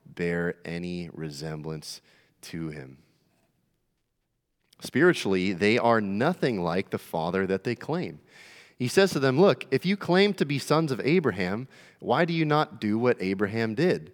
bear any resemblance to him. Spiritually, they are nothing like the father that they claim. He says to them, Look, if you claim to be sons of Abraham, why do you not do what Abraham did?